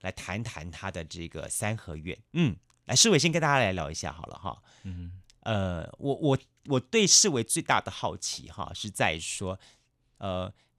来谈谈他的这个三合院。嗯，来世维先跟大家来聊一下好了哈、哦，嗯，呃，我我我对世维最大的好奇哈、哦、是在说，呃。